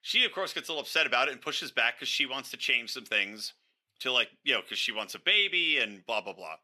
she, of course, gets a little upset about it and pushes back because she wants to change some things to, like, you know, because she wants a baby and blah, blah, blah.